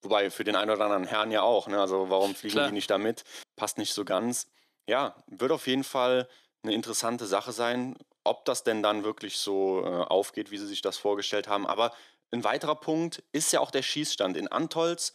Wobei für den einen oder anderen Herrn ja auch. Ne? Also warum fliegen Klar. die nicht damit? Passt nicht so ganz. Ja, wird auf jeden Fall eine interessante Sache sein, ob das denn dann wirklich so äh, aufgeht, wie sie sich das vorgestellt haben. Aber ein weiterer Punkt ist ja auch der Schießstand in Antolz.